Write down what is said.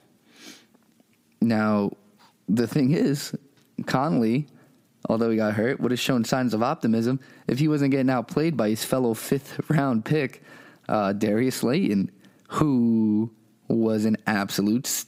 Now, the thing is, Connolly, although he got hurt, would have shown signs of optimism if he wasn't getting outplayed by his fellow fifth round pick, uh, Darius Slayton, who was an absolute